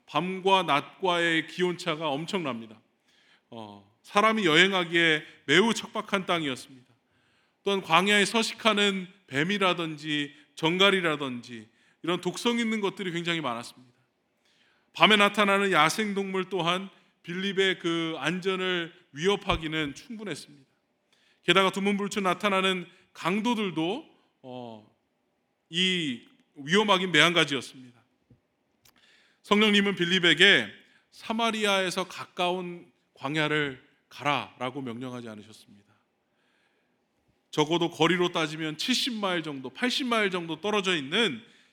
밤과 낮과의 기온 차가 엄청납니다. 어, 사람이 여행하기에 매우 척박한 땅이었습니다. 또한 광야에 서식하는 뱀이라든지 전갈이라든지 이런 독성 있는 것들이 굉장히 많았습니다. 밤에 나타나는 야생 동물 또한 빌립의 그 안전을 위협하기는 충분했습니다. 게다가 두문불출 나타나는 강도들도 어, 이 위험하기 매한가지였습니다. 성령님은 빌립에게 사마리아에서 가까운 광야를 가라라고 명령하지 않으셨습니다. 적어도 거리로 따지면 70마일 정도, 80마일 정도 떨어져 있는